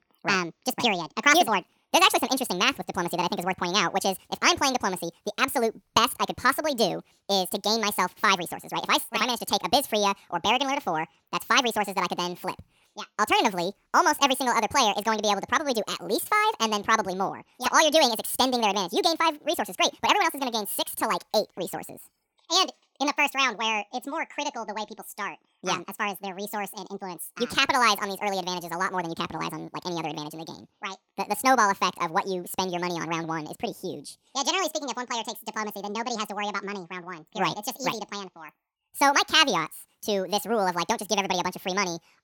Right. Um just period. Right. Across Here's the board. A, there's actually some interesting math with diplomacy that I think is worth pointing out, which is if I'm playing diplomacy, the absolute best I could possibly do is to gain myself five resources, right? If I right. if I manage to take Abyss Freya or Barriganlure to four, that's five resources that I could then flip. Yeah. Alternatively almost every single other player is going to be able to probably do at least five and then probably more yeah. so all you're doing is extending their advantage you gain five resources great but everyone else is going to gain six to like eight resources and in the first round where it's more critical the way people start yeah um, as far as their resource and influence uh, you capitalize on these early advantages a lot more than you capitalize on like any other advantage in the game right the, the snowball effect of what you spend your money on round one is pretty huge. Yeah, generally speaking, if one player takes diplomacy, then nobody has to worry about money round one, period. Right. It's just easy right. to plan for. So, my caveats to this rule of like, don't just give everybody a bunch of free money